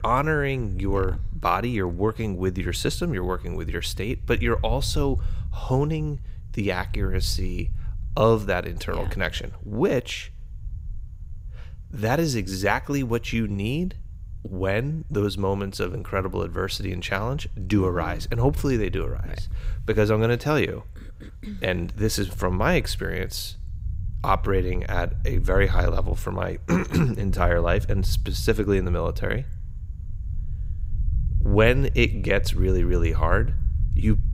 honoring your yeah. body, you're working with your system, you're working with your state, but you're also honing the accuracy of that internal yeah. connection which that is exactly what you need when those moments of incredible adversity and challenge do arise and hopefully they do arise right. because I'm going to tell you and this is from my experience operating at a very high level for my entire life and specifically in the military when it gets really really hard you